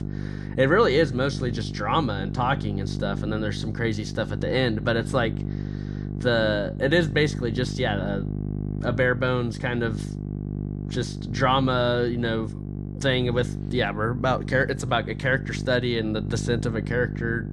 It really is mostly just drama and talking and stuff and then there's some crazy stuff at the end, but it's like the it is basically just, yeah, a, a bare bones kind of just drama, you know, thing with, yeah, we're about, char- it's about a character study and the descent of a character,